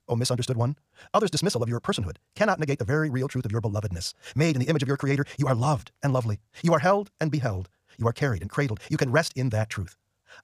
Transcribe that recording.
O misunderstood one. Others' dismissal of your personhood cannot negate the very real truth of your belovedness. Made in the image of your Creator, you are loved and lovely. You are held and beheld. You are carried and cradled. You can rest in that truth.